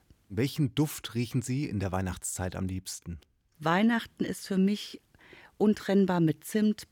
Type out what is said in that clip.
Welchen Duft riechen Sie in der Weihnachtszeit am liebsten? Weihnachten ist für mich untrennbar mit Zimt,